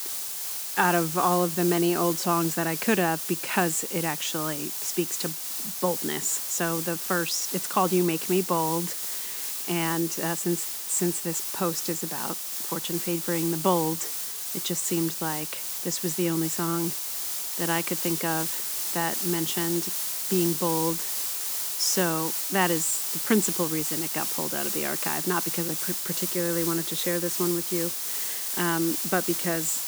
out of all of the many old songs that I could have because it actually speaks to boldness. So, the first—it's called "You Make Me Bold," and uh, since since this post is about fortune favoring the bold, it just seemed like this was the only song that I could think of. That mentioned being bold, so that is the principal reason it got pulled out of the archive. Not because I pr- particularly wanted to share this one with you, um, but because